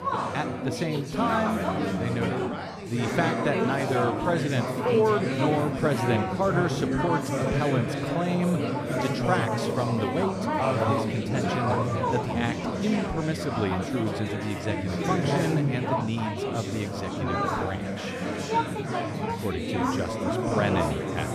at the same time, they noted, the fact that neither President Ford nor President Carter supports Appellant's claim detracts from the weight of his contention that the act impermissibly intrudes into the executive function and the needs of the executive branch, according to Justice Brennan at